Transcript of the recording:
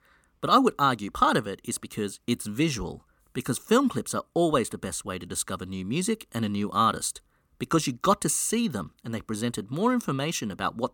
but i would argue part of it is because it's visual because film clips are always the best way to discover new music and a new artist. Because you got to see them and they presented more information about what